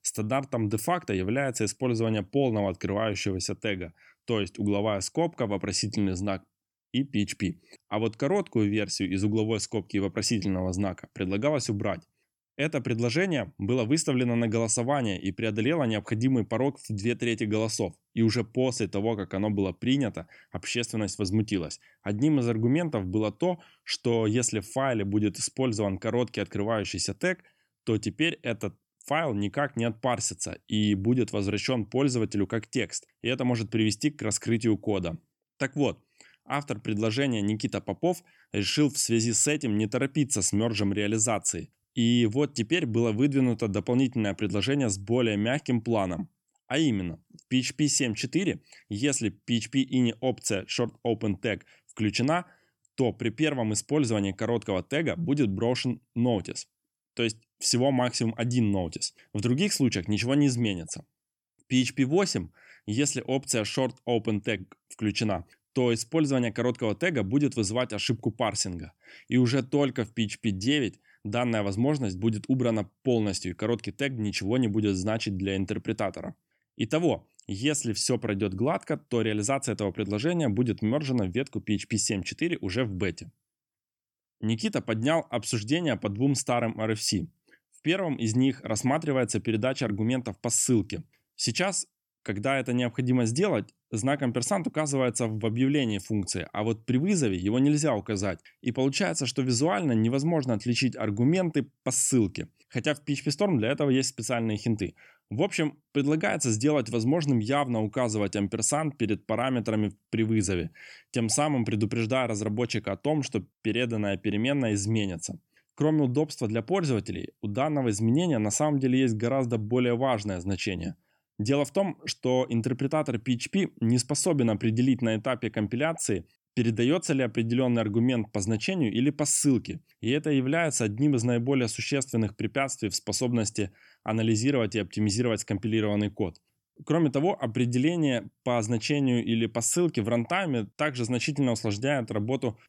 Стандартом де-факто является использование полного открывающегося тега, то есть угловая скобка, вопросительный знак и PHP. А вот короткую версию из угловой скобки и вопросительного знака предлагалось убрать, это предложение было выставлено на голосование и преодолело необходимый порог в две трети голосов. И уже после того, как оно было принято, общественность возмутилась. Одним из аргументов было то, что если в файле будет использован короткий открывающийся тег, то теперь этот файл никак не отпарсится и будет возвращен пользователю как текст. И это может привести к раскрытию кода. Так вот. Автор предложения Никита Попов решил в связи с этим не торопиться с мержем реализации. И вот теперь было выдвинуто дополнительное предложение с более мягким планом. А именно, в PHP 7.4, если PHP и не опция Short Open Tag включена, то при первом использовании короткого тега будет брошен Notice. То есть всего максимум один Notice. В других случаях ничего не изменится. В PHP 8, если опция Short Open Tag включена, то использование короткого тега будет вызывать ошибку парсинга. И уже только в PHP 9 данная возможность будет убрана полностью, и короткий тег ничего не будет значить для интерпретатора. Итого, если все пройдет гладко, то реализация этого предложения будет мержена в ветку PHP 7.4 уже в бете. Никита поднял обсуждение по двум старым RFC. В первом из них рассматривается передача аргументов по ссылке. Сейчас когда это необходимо сделать, знак амперсант указывается в объявлении функции, а вот при вызове его нельзя указать. И получается, что визуально невозможно отличить аргументы по ссылке. Хотя в PHPStorm для этого есть специальные хинты. В общем, предлагается сделать возможным явно указывать амперсант перед параметрами при вызове, тем самым предупреждая разработчика о том, что переданная переменная изменится. Кроме удобства для пользователей, у данного изменения на самом деле есть гораздо более важное значение – Дело в том, что интерпретатор PHP не способен определить на этапе компиляции, передается ли определенный аргумент по значению или по ссылке. И это является одним из наиболее существенных препятствий в способности анализировать и оптимизировать скомпилированный код. Кроме того, определение по значению или по ссылке в рантайме также значительно усложняет работу